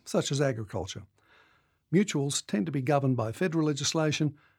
such as agriculture. Mutuals tend to be governed by federal legislation,